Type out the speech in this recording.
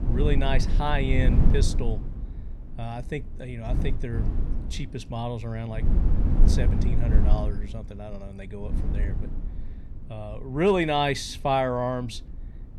really nice high-end pistol. Uh, I think you know, I think their cheapest models around like $1700 or something. I don't know, and they go up from there, but uh, really nice firearms.